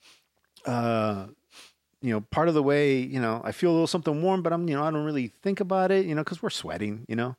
you know, part of the way, you know, I feel a little something warm, but I'm, you know, I don't really think about it, you know, because we're sweating, you know.